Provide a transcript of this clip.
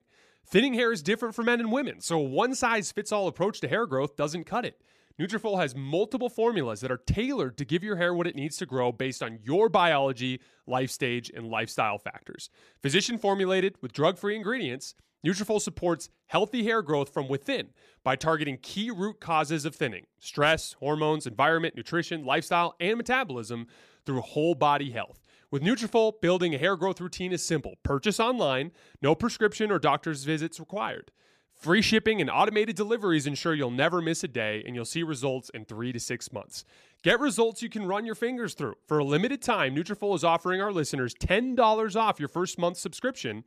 Thinning hair is different for men and women, so a one size fits all approach to hair growth doesn't cut it. Nutrifol has multiple formulas that are tailored to give your hair what it needs to grow based on your biology, life stage, and lifestyle factors. Physician formulated with drug-free ingredients, Nutrifol supports healthy hair growth from within by targeting key root causes of thinning: stress, hormones, environment, nutrition, lifestyle, and metabolism through whole body health. With Nutrifol, building a hair growth routine is simple. Purchase online, no prescription or doctor's visits required. Free shipping and automated deliveries ensure you'll never miss a day and you'll see results in three to six months. Get results you can run your fingers through. For a limited time, Nutrafol is offering our listeners $10 off your first month's subscription